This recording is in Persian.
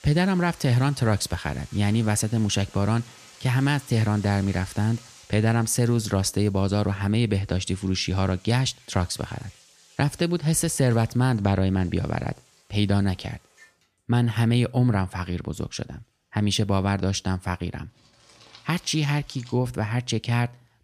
پدرم رفت تهران تراکس بخرد یعنی وسط موشکباران که همه از تهران در می‌رفتند. پدرم سه روز راسته بازار و همه بهداشتی فروشی ها را گشت تراکس بخرد. رفته بود حس ثروتمند برای من بیاورد. پیدا نکرد. من همه عمرم فقیر بزرگ شدم. همیشه باور داشتم فقیرم. هرچی چی هر کی گفت و هر چه کرد